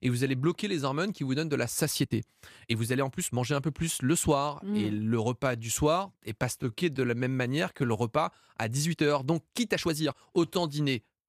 et vous allez bloquer les hormones qui vous donnent de la satiété. Et vous allez en plus manger un peu plus le soir mmh. et le repas du soir est pas stocké de la même manière que le repas à 18h. Donc quitte à choisir autant dîner